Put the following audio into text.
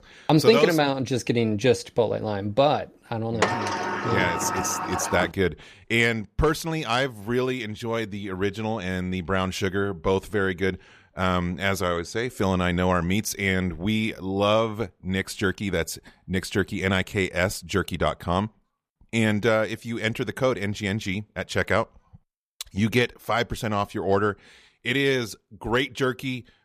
I'm so thinking those... about just getting just Chipotle lime, but I don't know. Mm. Yeah. yeah, it's it's it's that good. And personally, I've really enjoyed the original and the brown sugar, both very good. Um, as I always say, Phil and I know our meats and we love Nick's jerky. That's Nick's jerky n I K S jerky And uh, if you enter the code NGNG at checkout. You get 5% off your order. It is great jerky.